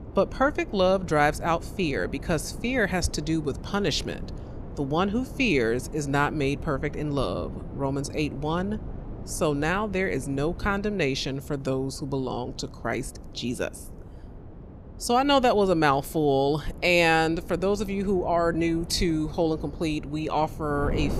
But perfect love drives out fear because fear has to do with punishment. The one who fears is not made perfect in love. Romans 8 1. So now there is no condemnation for those who belong to Christ Jesus. So I know that was a mouthful. And for those of you who are new to Whole and Complete, we offer a